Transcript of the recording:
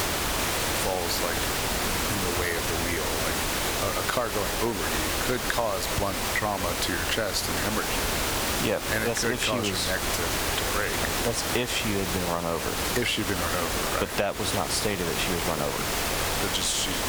falls like in the way of the wheel. Like a, a car going over you could cause blunt trauma to your chest and hemorrhaging. Yep, and but it that's could if cause your neck to to break. Right. That's if she had been run over. If she'd been run over, right? But that was not stated that she was run over. That just she